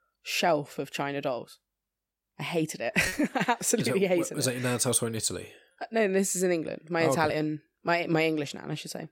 shelf of China dolls. I hated it. I absolutely that, hated it. Was it your nan's house or in Italy? No, this is in England. My oh, Italian, okay. my my English nan, I should say.